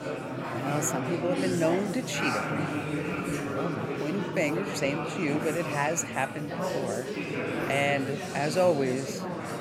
well, some people have been known to cheat at brand new or not true. I'm not pointing fingers or saying it's you, but it has happened before. And as always,